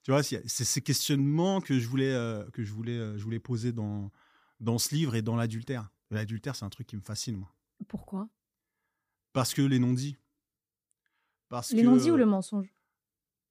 Tu vois c'est, c'est ces questionnements que je voulais euh, que je voulais euh, je voulais poser dans dans ce livre et dans l'adultère. L'adultère, c'est un truc qui me fascine, moi. Pourquoi Parce que les non-dits. Parce les que non-dits euh, ou le mensonge